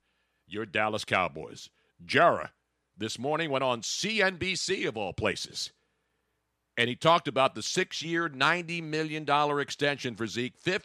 your Dallas Cowboys. Jarrah, this morning went on CNBC of all places, and he talked about the six-year, ninety million dollar extension for Zeke,